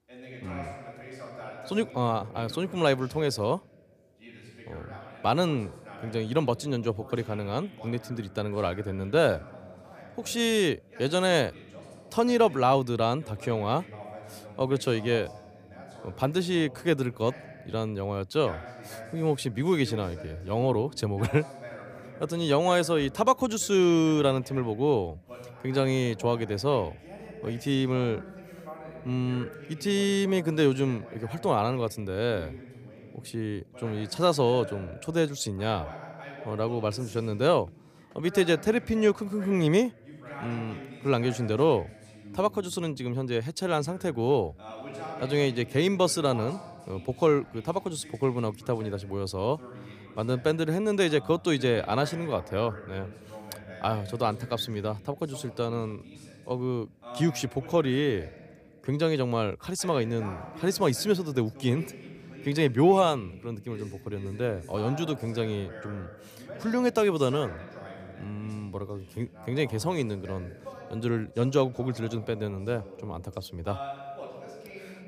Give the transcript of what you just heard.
음 소니, 아소니폼 아, 라이브를 통해서 어, 많은 굉장히 이런 멋진 연주와 보컬이 가능한 국내 팀들이 있다는 걸 알게 됐는데 혹시 예전에 턴이 업 라우드란 다큐 영화, 어 그렇죠 이게 반드시 크게 들것 이런 영화였죠 혹시, 혹시 미국에 계시나 이렇게 영어로 제목을 하더니 이 영화에서 이 타바코 주스라는 팀을 보고 굉장히 좋아하게 돼서 어, 이 팀을 음, 이 팀이 근데 요즘 이렇게 활동을 안 하는 것 같은데 혹시 좀 찾아서 좀 초대해줄 수 있냐라고 어, 말씀 주셨는데요. 어, 밑에 이제 테리핀유 쿵쿵쿵님이 음, 글을 남겨주신 대로 타바코 주스는 지금 현재 해체를 한 상태고 나중에 이제 개인 버스라는 어, 보컬 그 타바코 주스 보컬 분하고 기타 분이 다시 모여서 만든 밴드를 했는데 이제 그것도 이제 안 하시는 것 같아요. 네. 아 저도 안타깝습니다. 타바코 주스 일단은 어, 그 기욱 씨 보컬이 굉장히 정말 카리스마가 있는 카리스마가 있으면서도 되게 웃긴 굉장히 묘한 그런 느낌을 좀 보컬이었는데 어, 연주도 굉장히 좀 훌륭했다기보다는 음, 뭐랄까 개, 굉장히 개성이 있는 그런 연주를 연주하고 곡을 들려주는 밴드였는데 좀 안타깝습니다